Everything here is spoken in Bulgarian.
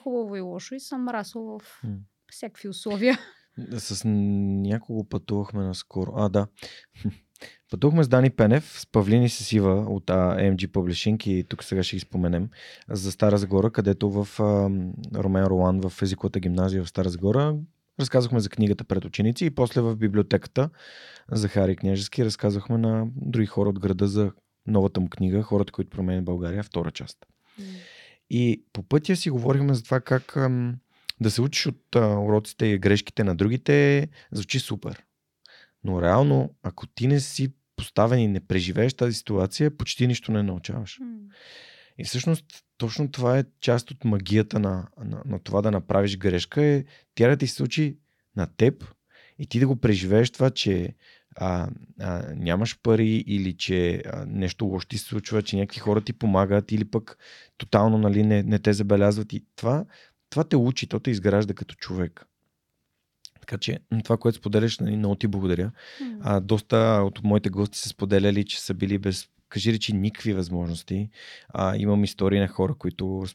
и лошо и съм мрасла в всякакви условия. с някого пътувахме наскоро. А, да. пътувахме с Дани Пенев, с Павлини и Ива от AMG Publishing и тук сега ще ги споменем за Стара Загора, където в uh, Ромен Ролан в физиката гимназия в Стара Загора Разказахме за книгата пред ученици, и после в библиотеката за Хари Княжески разказахме на други хора от града за новата му книга Хората, които променят България, втора част. И по пътя си говорихме за това как да се учиш от уроците и грешките на другите звучи супер. Но реално, ако ти не си поставен и не преживееш тази ситуация, почти нищо не научаваш. И всъщност, точно това е част от магията на, на, на това да направиш грешка е тя да ти се случи на теб и ти да го преживееш това, че а, а, нямаш пари или че а, нещо лошо ти се случва, че някакви хора ти помагат или пък тотално нали, не, не те забелязват и това това те учи, то те изгражда като човек. Така че, това, което споделяш, на оти благодаря. А, доста от моите гости се споделяли, че са били без кажи речи никакви възможности. А, имам истории на хора, които